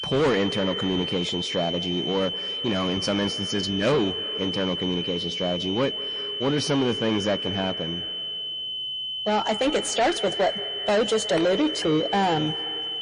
poor internal communication strategy, or you know in some instances no internal communication strategy what What are some of the things that can happen? Well, I think it starts with what Bo just alluded to um